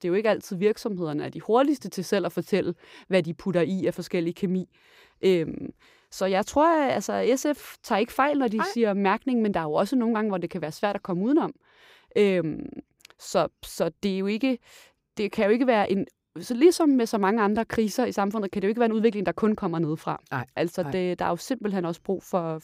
Det er jo ikke altid virksomhederne er de hurtigste til selv at fortælle, hvad de putter i af forskellige kemi. Øhm så jeg tror, at SF tager ikke fejl, når de Nej. siger mærkning, men der er jo også nogle gange, hvor det kan være svært at komme udenom. Øhm, så, så, det er jo ikke, det kan jo ikke være en... Så ligesom med så mange andre kriser i samfundet, kan det jo ikke være en udvikling, der kun kommer nedefra. Altså, der er jo simpelthen også brug for,